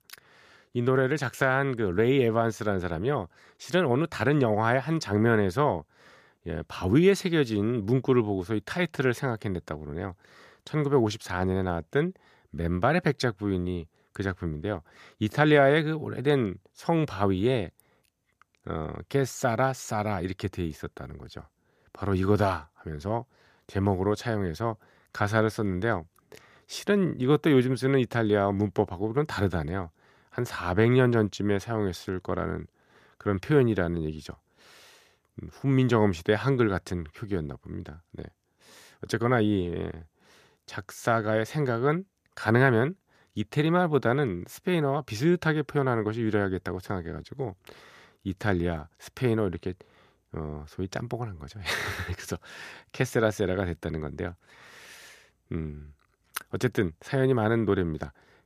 노래를 작사한 그 레이 에반스라는 사람이요, 실은 어느 다른 영화의 한 장면에서 예, 바위에 새겨진 문구를 보고서 이 타이틀을 생각해냈다고 그러네요. 1954년에 나왔던 맨발의 백작 부인이 그 작품인데요. 이탈리아의 그 오래된 성 바위에 어 게사라 사라 이렇게 돼 있었다는 거죠. 바로 이거다 하면서 제목으로 차용해서 가사를 썼는데요. 실은 이것도 요즘 쓰는 이탈리아 문법하고는 다르다네요. 한 400년 전쯤에 사용했을 거라는 그런 표현이라는 얘기죠. 훈민정음 시대의 한글 같은 표기였나 봅니다. 네. 어쨌거나 이 작사가의 생각은 가능하면 이태리말보다는 스페인어와 비슷하게 표현하는 것이 유리하겠다고 생각해가지고 이탈리아, 스페인어 이렇게 소위 짬뽕을 한 거죠. 그래서 캐세라세라가 됐다는 건데요. 음. 어쨌든 사연이 많은 노래입니다.